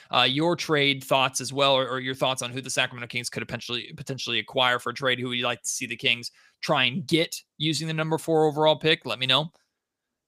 uh, your trade thoughts as well or, or your thoughts on who the Sacramento Kings could potentially potentially acquire for a trade who you'd like to see the Kings try and get using the number 4 overall pick. Let me know.